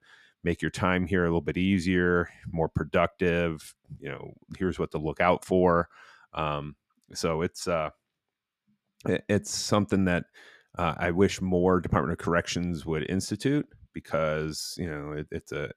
make your time here a little bit easier, more productive. You know, here's what to look out for. Um, so it's uh, it, it's something that uh, I wish more Department of Corrections would institute because you know it, it's a